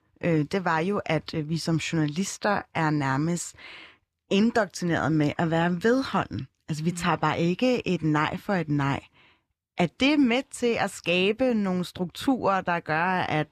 øh, det var jo, at vi som journalister er nærmest indoktrineret med at være vedholdende. Altså, vi tager bare ikke et nej for et nej. Er det med til at skabe nogle strukturer, der gør, at